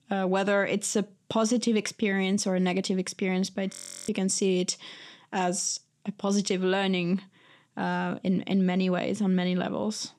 whether it's a positive experience or a negative experience by itself. You can see it as a positive learning uh, in in many ways on many levels.